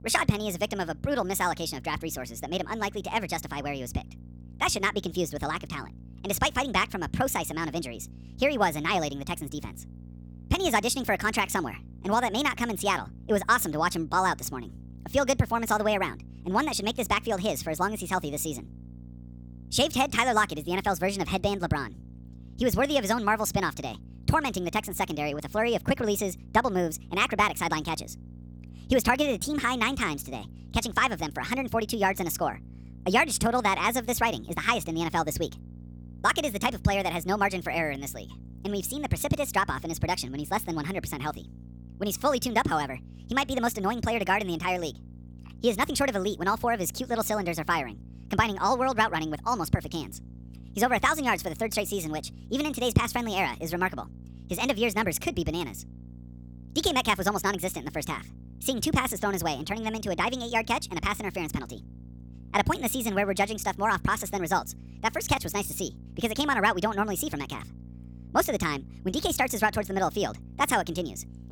Rashad Penny is a victim of a brutal misallocation of draft resources that made him unlikely to ever justify where he was picked. That should not be confused with a lack of talent, and despite fighting back from a precise amount of injuries, here he was annihilating the Texans' defense. Penny is auditioning for a contract somewhere, and while that may not come in Seattle, it was awesome to watch him ball out this morning. A feel-good performance all the way around, and one that should make this backfield his for as long as he's healthy this season. Shaved head Tyler Lockett is the NFL's version of headband LeBron. He was worthy of his own Marvel spin off today, tormenting the Texans secondary with a flurry of quick releases, double moves, and acrobatic sideline catches. He was targeted a team high nine times today, catching five of them for 142 yards and a score. A yardage total that, as of this writing, is the highest in the NFL this week. Lockett is the type of player that has no margin for error in this league. And we've seen the precipitous drop off in his production when he's less than 100% healthy. When he's fully tuned up, however, he might be the most annoying player to guard in the entire league. He is nothing short of elite when all four of his cute little cylinders are firing, combining all world route running with almost perfect hands. He's over 1,000 yards for the third straight season, which, even in today's pass friendly era, is remarkable. His end of year numbers could be bananas. DK Metcalf was almost non existent in the first half. Seeing two passes thrown his way and turning them into a diving eight-yard catch and a pass interference penalty. At a point in the season where we're judging stuff more off process than results, that first catch was nice to see, because it came on a route we don't normally see from Metcalf. Most of the time, when DK starts his route towards the middle of field, that's how it continues.